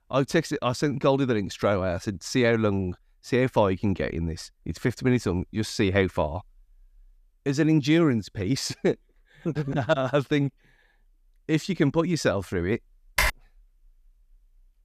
I texted... I sent Goldie the link straight away. I said, see how long... See how far you can get in this. It's 50 minutes long. Just see how far. It's an endurance piece. I think... If you can put yourself through it...